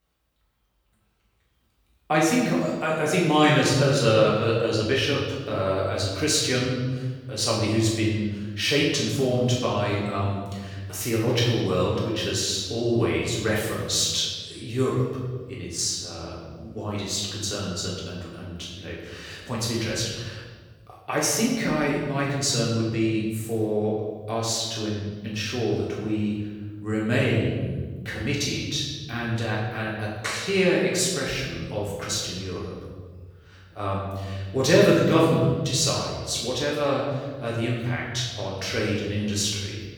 I, think, I, I think mine as, as, a, as a bishop, uh, as a Christian, as somebody who's been shaped and formed by um, a theological world which has always referenced Europe. In its uh, widest concerns and, and, and you know, points of interest. I think I, my concern would be for us to in, ensure that we remain committed and uh, a clear expression of Christian Europe. Um, whatever the government decides, whatever uh, the impact on trade and industry,